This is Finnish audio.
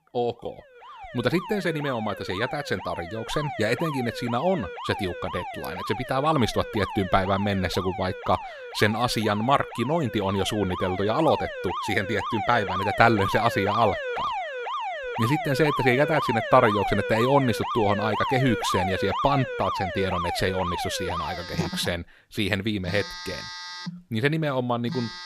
ok, mutta sitten se nimenomaan, että se jätät sen tarjouksen, ja etenkin, että siinä on se tiukka deadline, että se pitää valmistua tiettyyn päivään mennessä, kun vaikka sen asian markkinointi on jo suunniteltu ja aloitettu siihen tiettyyn päivään, että tällöin se asia alkaa. Niin sitten se, että se jätät sinne tarjouksen, että ei onnistu tuohon aikakehykseen, ja siihen panttaat sen tiedon, että se ei onnistu siihen aikakehykseen siihen viime hetkeen. Niin se nimenomaan, niin kun,